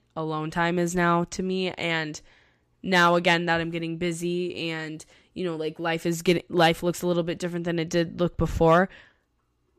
alone time is now to me. And now, again, that I'm getting busy and, you know, like life is getting, life looks a little bit different than it did look before.